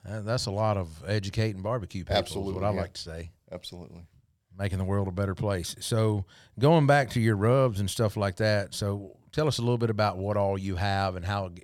that's a lot of educating barbecue people. Absolutely, is what I yeah. like to say. Absolutely, making the world a better place. So, going back to your rubs and stuff like that. So, tell us a little bit about what all you have and how